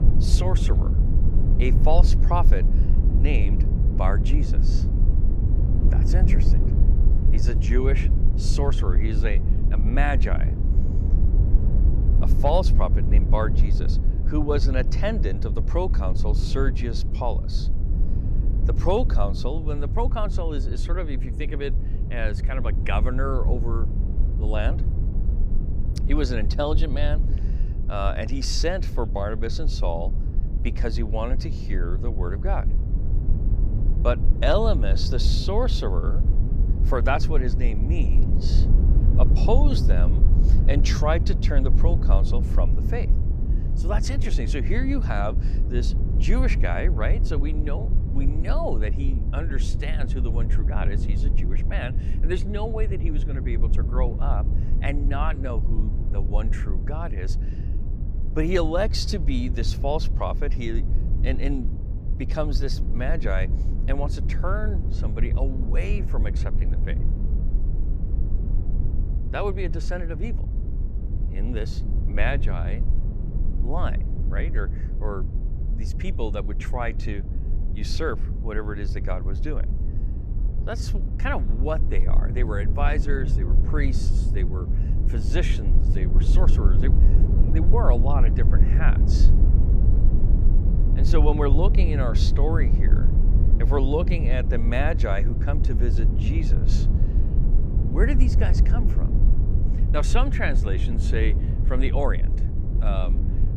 sorcerer, a false prophet named Bar Jesus. That's interesting to me. He's a Jewish sorcerer, he's a, a magi, a false prophet named Bar Jesus, who was an attendant of the proconsul Sergius Paulus. The proconsul, when the proconsul is, is sort of, if you think of it as kind of a governor over the land, he was an intelligent man uh, and he sent for Barnabas and Saul because he wanted to hear the word of God. But Elymas, the sorcerer, for that's what his name means, opposed them and tried to turn the proconsul from the faith so that's interesting so here you have this jewish guy right so we know, we know that he understands who the one true god is he's a jewish man and there's no way that he was going to be able to grow up and not know who the one true god is but he elects to be this false prophet he and, and becomes this magi and wants to turn somebody away from accepting the faith that would be a descendant of evil in this magi Line, right? Or, or these people that would try to usurp whatever it is that God was doing. That's kind of what they are. They were advisors, they were priests, they were physicians, they were sorcerers. They, they wore a lot of different hats. And so when we're looking in our story here, if we're looking at the Magi who come to visit Jesus, where did these guys come from? Now, some translations say from the Orient. Um,